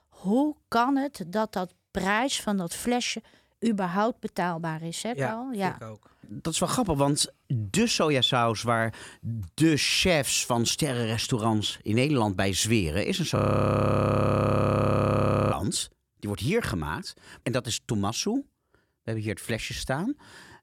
hoe kan het dat dat prijs van dat flesje überhaupt betaalbaar is? Hè? Ja, ja. Ik ook. Dat is wel grappig, want de sojasaus waar de chefs van sterrenrestaurants in Nederland bij zweren, is een sojasaus. Nederland. Die wordt hier gemaakt. En dat is Tomasso. We hebben hier het flesje staan.